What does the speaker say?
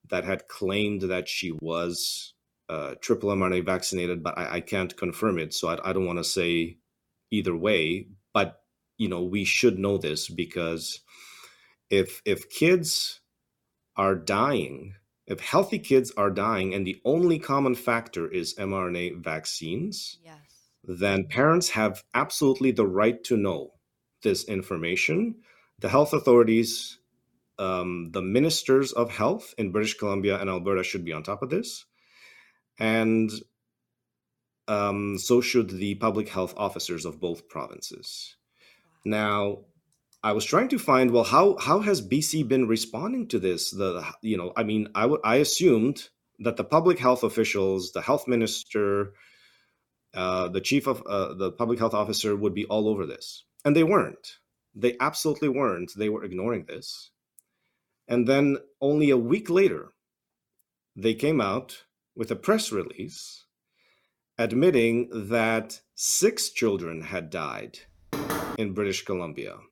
that had claimed that she was uh, triple mrna vaccinated but I, I can't confirm it so i, I don't want to say either way but you know we should know this because if if kids are dying if healthy kids are dying and the only common factor is mrna vaccines yes. then parents have absolutely the right to know this information the health authorities um, the ministers of health in british columbia and alberta should be on top of this and um, so should the public health officers of both provinces wow. now i was trying to find well how, how has bc been responding to this the, the you know i mean I, w- I assumed that the public health officials the health minister uh, the chief of uh, the public health officer would be all over this and they weren't they absolutely weren't they were ignoring this and then only a week later they came out with a press release admitting that six children had died in British Columbia